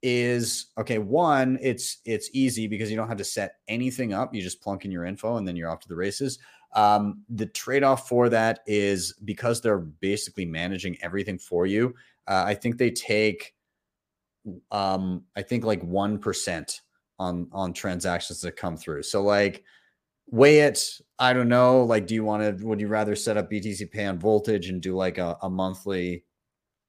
is okay one it's it's easy because you don't have to set anything up you just plunk in your info and then you're off to the races um, the trade-off for that is because they're basically managing everything for you uh, i think they take um, i think like 1% on on transactions that come through so like weigh it i don't know like do you want to would you rather set up btc pay on voltage and do like a, a monthly